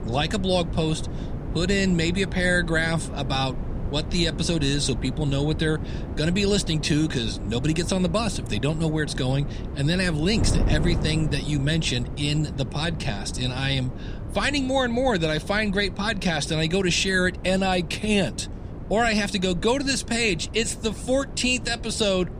like a blog post put in maybe a paragraph about what the episode is so people know what they're going to be listening to because nobody gets on the bus if they don't know where it's going and then i have links to everything that you mentioned in the podcast and i am finding more and more that i find great podcasts and i go to share it and i can't or i have to go go to this page it's the 14th episode